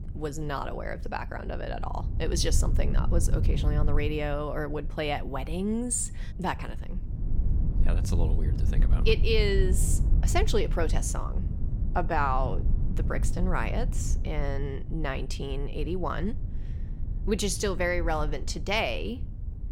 was not aware of the background of it at all. It was just something that was occasionally on the radio or would play at weddings, that kind of thing. Yeah, that's a little weird to think about. It is essentially a protest song about the Brixton riots in 1981, which is still very relevant today